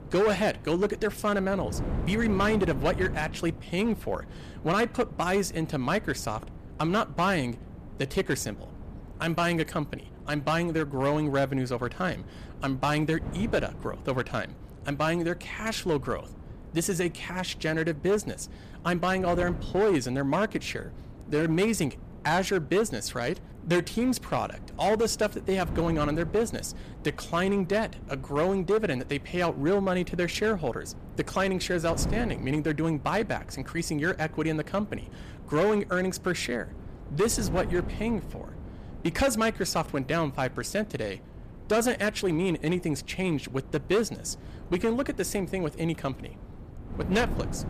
Go ahead, go look at their fundamentals. Be reminded of what you're actually paying for. When I put buys into Microsoft, I'm not buying the ticker symbol. I'm buying a company. I'm buying their growing revenues over time. I'm buying their EBITDA growth over time. I'm buying their cash flow growth. This is a cash generative business. I'm buying all their employees and their market share. They're amazing Azure business, right? Their Teams product, all the stuff that they have going on in their business, declining debt, a growing dividend that they pay out real money to their shareholders, declining shares outstanding, meaning they're doing buybacks, increasing your equity in the company, growing earnings per share. This is what you're paying for. Because Microsoft went down 5% today doesn't actually mean anything's changed with the business. We can look at the same thing with any company. With Netflix,